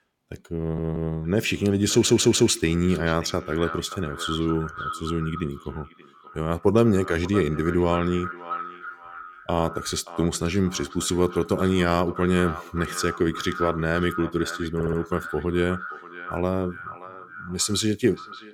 tak ne všichni lidi jsou stejní a já třeba takhle prostě neodsuzuju, neodsuzuju nikdy nikoho. Jo, a podle mě každý je individuální a tak se tomu snažím přizpůsobovat, proto ani já úplně nechci jako vykřikovat, ne, my kulturisti jsme úplně v pohodě, ale myslím si, že ti